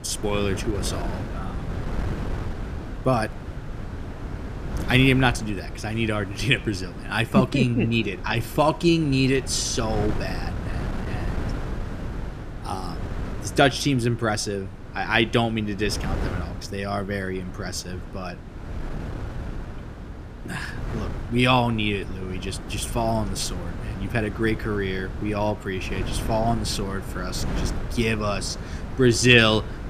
spoiler to us all. Um, but I need him not to do that because I need Argentina Brazil man. I fucking need it. I fucking need it so bad, man. And um, this Dutch team's impressive. I don't mean to discount them at all because they are very impressive, but nah, look, we all need it. Louie, just, just fall on the sword, man. You've had a great career. We all appreciate it. Just fall on the sword for us and just give us Brazil,